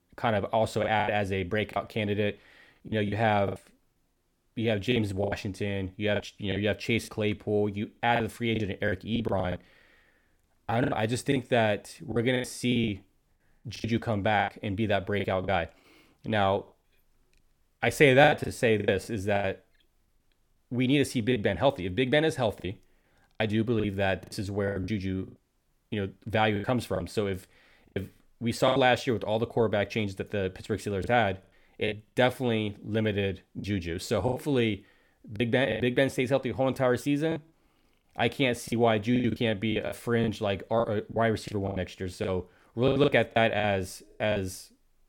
kind of also add as a breakout candidate. You know, you have you have James Washington, you have you know you have Chase Claypool. You added the free agent Eric Ebron. I don't know. I just think that we're gonna see Juju come back and be that breakout guy. Now, I say that to say this is that we need to see Big Ben healthy. If Big Ben is healthy. I do believe that this is where Juju, you know, value comes from. So if if we saw last year with all the quarterback changes that the Pittsburgh Steelers had, it definitely limited Juju. So hopefully, Big Ben if Big Ben stays healthy the whole entire season, I can't see why Juju can't be a fringe like wide R- R- R- receiver one next year. So really look at that as as